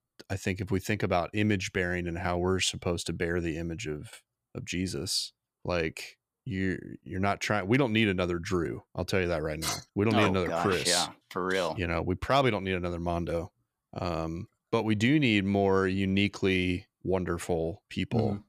i think if we think about image bearing and how we're supposed to bear the image of of jesus like you you're not trying. We don't need another Drew. I'll tell you that right now. We don't oh, need another gosh, Chris. Yeah, for real. You know, we probably don't need another Mondo. Um, but we do need more uniquely wonderful people